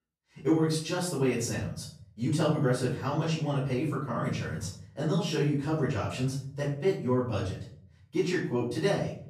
It works just the way it sounds. You tell Progressive how much you want to pay for car insurance, and they'll show you coverage options that fit your budget. Get your quote today